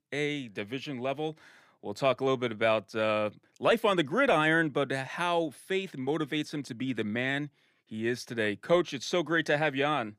division level. We'll talk a little bit about uh, life on the gridiron, but how faith motivates him to be the man he is today. Coach, it's so great to have you on.